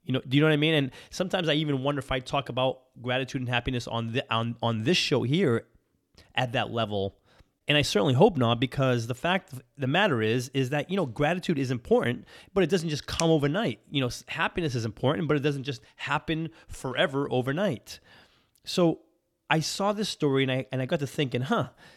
you know do you know what i mean and sometimes i even wonder if i talk about gratitude and happiness on the, on, on this show here at that level and I certainly hope not, because the fact the matter is is that you know gratitude is important, but it doesn't just come overnight. you know happiness is important, but it doesn't just happen forever overnight. So I saw this story and I, and I got to thinking, huh,